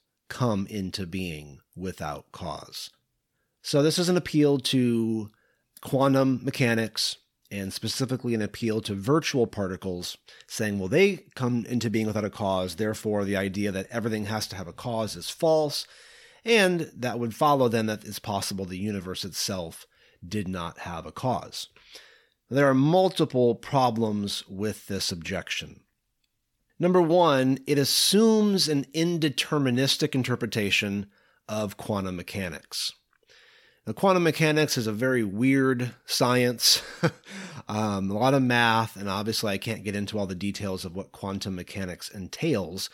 come into being without cause. So, this is an appeal to quantum mechanics. And specifically, an appeal to virtual particles, saying, well, they come into being without a cause, therefore, the idea that everything has to have a cause is false. And that would follow then that it's possible the universe itself did not have a cause. There are multiple problems with this objection. Number one, it assumes an indeterministic interpretation of quantum mechanics. Now, quantum mechanics is a very weird science um, a lot of math and obviously i can't get into all the details of what quantum mechanics entails